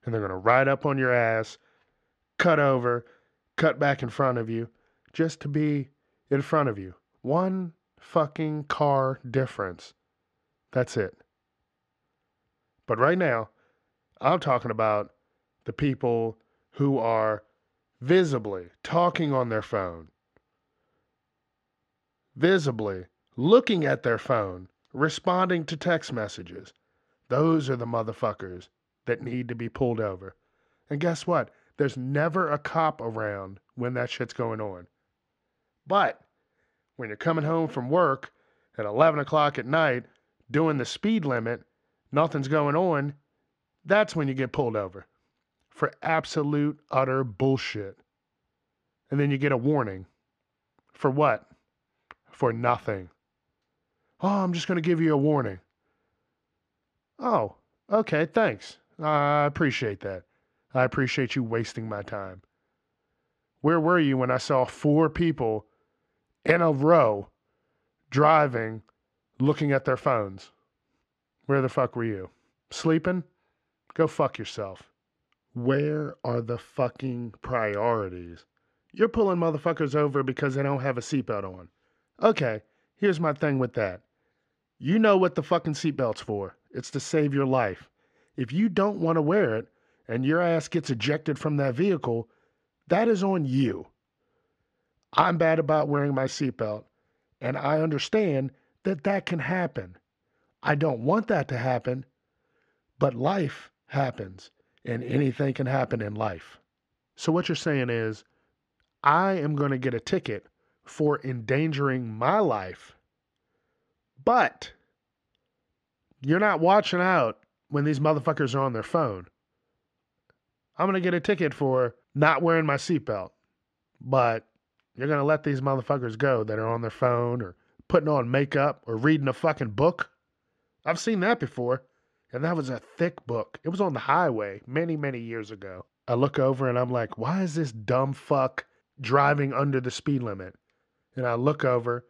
And they're gonna ride up on your ass, cut over, cut back in front of you. Just to be in front of you. One fucking car difference. That's it. But right now, I'm talking about the people who are visibly talking on their phone, visibly looking at their phone, responding to text messages. Those are the motherfuckers that need to be pulled over. And guess what? There's never a cop around when that shit's going on. But when you're coming home from work at 11 o'clock at night doing the speed limit, nothing's going on. That's when you get pulled over for absolute utter bullshit. And then you get a warning for what? For nothing. Oh, I'm just going to give you a warning. Oh, okay. Thanks. I appreciate that. I appreciate you wasting my time. Where were you when I saw four people? In a row, driving, looking at their phones. Where the fuck were you? Sleeping? Go fuck yourself. Where are the fucking priorities? You're pulling motherfuckers over because they don't have a seatbelt on. Okay, here's my thing with that. You know what the fucking seatbelt's for, it's to save your life. If you don't wanna wear it and your ass gets ejected from that vehicle, that is on you. I'm bad about wearing my seatbelt, and I understand that that can happen. I don't want that to happen, but life happens, and anything can happen in life. So, what you're saying is, I am going to get a ticket for endangering my life, but you're not watching out when these motherfuckers are on their phone. I'm going to get a ticket for not wearing my seatbelt, but you're gonna let these motherfuckers go that are on their phone or putting on makeup or reading a fucking book i've seen that before and that was a thick book it was on the highway many many years ago i look over and i'm like why is this dumb fuck driving under the speed limit and i look over